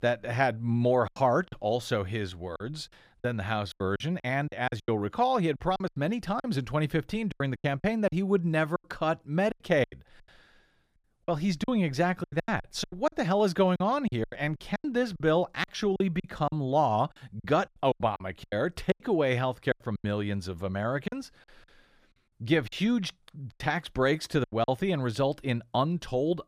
that had more heart, also his words, than the House version. And as you'll recall, he had promised many times in 2015 during the campaign that he would never cut Medicaid. Well, he's doing exactly that. So, what the hell is going on here? And can this bill actually become law, gut Obamacare, take away health care from millions of Americans? Give huge tax breaks to the wealthy and result in untold